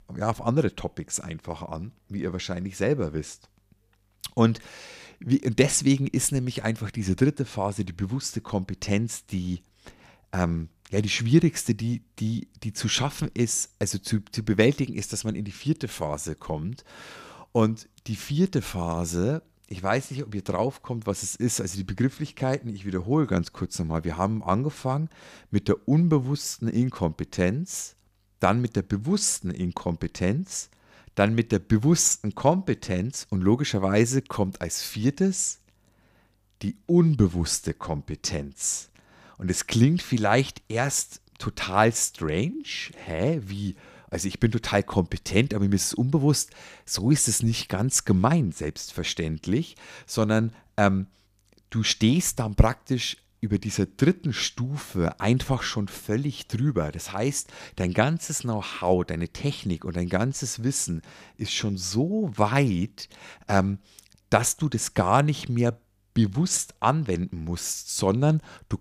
ja, auf andere Topics einfach an, wie ihr wahrscheinlich selber wisst. Und, wie, und deswegen ist nämlich einfach diese dritte Phase, die bewusste Kompetenz, die, ähm, ja, die schwierigste, die, die, die zu schaffen ist, also zu, zu bewältigen ist, dass man in die vierte Phase kommt. Und die vierte Phase, ich weiß nicht, ob ihr draufkommt, was es ist, also die Begrifflichkeiten, ich wiederhole ganz kurz nochmal, wir haben angefangen mit der unbewussten Inkompetenz, dann mit der bewussten Inkompetenz, dann mit der bewussten Kompetenz und logischerweise kommt als viertes die unbewusste Kompetenz. Und es klingt vielleicht erst total strange, hä, wie, also ich bin total kompetent, aber mir ist es unbewusst. So ist es nicht ganz gemein selbstverständlich, sondern ähm, du stehst dann praktisch über dieser dritten Stufe einfach schon völlig drüber. Das heißt, dein ganzes Know-how, deine Technik und dein ganzes Wissen ist schon so weit, ähm, dass du das gar nicht mehr bewusst anwenden musst, sondern du